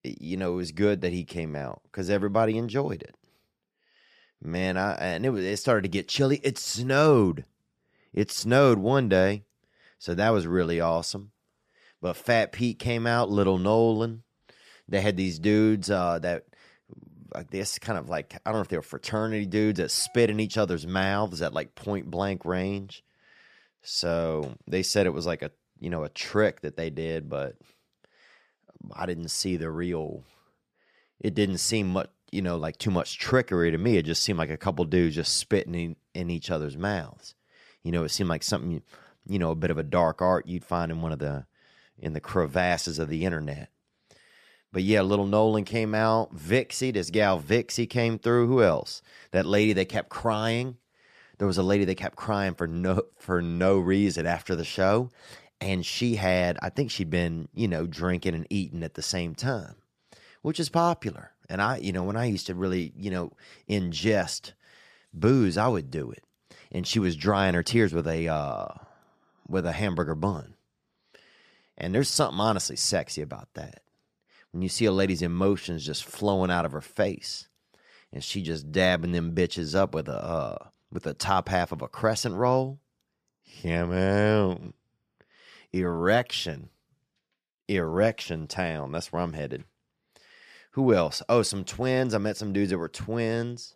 it, you know it was good that he came out because everybody enjoyed it man I and it was it started to get chilly it snowed it snowed one day so that was really awesome. But Fat Pete came out, Little Nolan. They had these dudes uh, that, like this kind of like, I don't know if they were fraternity dudes that spit in each other's mouths at like point blank range. So they said it was like a, you know, a trick that they did, but I didn't see the real, it didn't seem much, you know, like too much trickery to me. It just seemed like a couple dudes just spitting in, in each other's mouths. You know, it seemed like something, you know, a bit of a dark art you'd find in one of the, in the crevasses of the internet but yeah little nolan came out vixie this gal vixie came through who else that lady they kept crying there was a lady they kept crying for no, for no reason after the show and she had i think she'd been you know drinking and eating at the same time which is popular and i you know when i used to really you know ingest booze i would do it and she was drying her tears with a uh with a hamburger bun and there's something honestly sexy about that, when you see a lady's emotions just flowing out of her face, and she just dabbing them bitches up with a uh, with the top half of a crescent roll. Come on, erection, erection town. That's where I'm headed. Who else? Oh, some twins. I met some dudes that were twins.